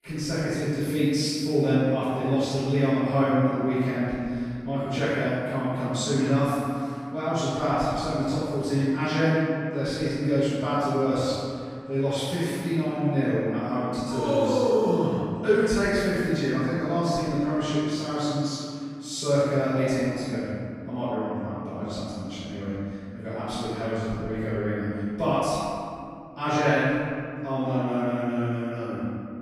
consecutive defeats for them after they lost to Leon at home at the weekend. Michael Checker can't come soon enough. What else is bad? We're standing in the top four team. Agen, their season goes from bad to worse. They lost fifty nine 0 at home to Toulouse. Oh. Who takes fifty, Jim? I think the last team in the premiership was Saracens circa eighteen months ago. I might be wrong on that, but I just had to mention it anyway. They got absolutely hosed up at the Rico Arena. But Agen, oh, no, no, no, no, no, no.